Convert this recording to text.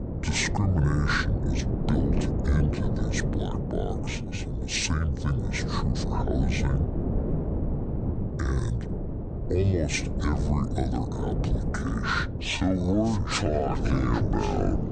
discrimination is built into these black boxes and the same thing is true for housing and almost every other application so we're talking about